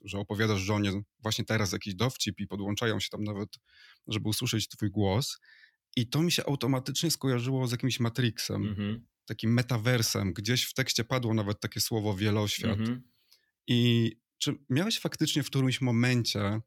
że opowiadasz, że oni właśnie teraz jakiś dowcip i podłączają się tam nawet, żeby usłyszeć twój głos. I to mi się automatycznie skojarzyło z jakimś Matrixem, mm-hmm. takim metawersem. Gdzieś w tekście padło nawet takie słowo wieloświat. Mm-hmm. I czy miałeś faktycznie w którymś momencie